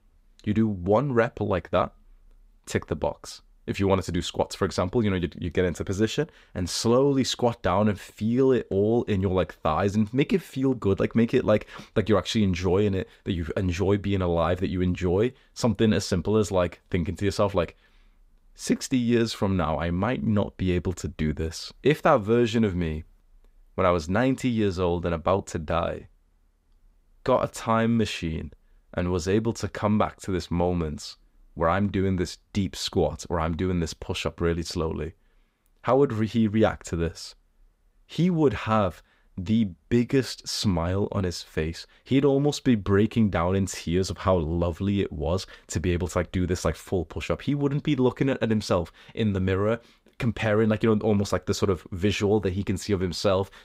you do one rep like that tick the box if you wanted to do squats for example you know you get into position and slowly squat down and feel it all in your like thighs and make it feel good like make it like like you're actually enjoying it that you enjoy being alive that you enjoy something as simple as like thinking to yourself like sixty years from now i might not be able to do this if that version of me when i was ninety years old and about to die got a time machine and was able to come back to this moment where i'm doing this deep squat where i'm doing this push up really slowly how would he react to this he would have the biggest smile on his face he'd almost be breaking down in tears of how lovely it was to be able to like do this like full push up he wouldn't be looking at himself in the mirror comparing like you know almost like the sort of visual that he can see of himself